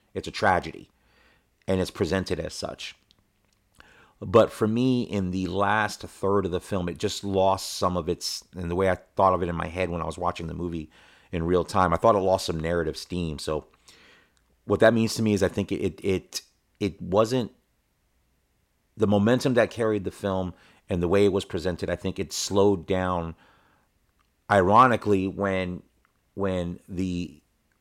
it's a tragedy, and it's presented as such. But for me, in the last third of the film, it just lost some of its. And the way I thought of it in my head when I was watching the movie in real time, I thought it lost some narrative steam. So what that means to me is, I think it it it wasn't the momentum that carried the film. And the way it was presented, I think it slowed down. Ironically, when when the